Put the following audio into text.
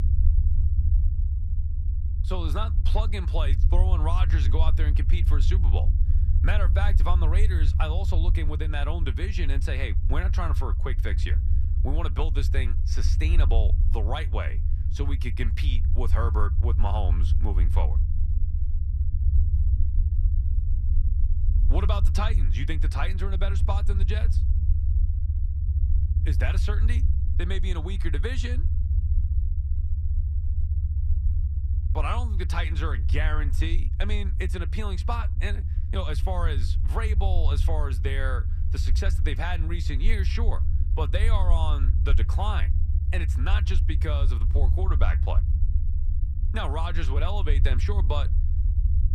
So there's not plug and play throwing Rodgers and go out there and compete for a Super Bowl. Matter of fact, if I'm the Raiders, I'm also looking within that own division and say, hey, we're not trying for a quick fix here. We want to build this thing sustainable the right way so we could compete with Herbert, with Mahomes moving forward. What about the Titans? You think the Titans are in a better spot than the Jets? Is that a certainty? They may be in a weaker division. But I don't think the Titans are a guarantee. I mean, it's an appealing spot. And you know, as far as Vrabel, as far as their the success that they've had in recent years, sure. But they are on the decline. And it's not just because of the poor quarterback play. Now, Rogers would elevate them, sure, but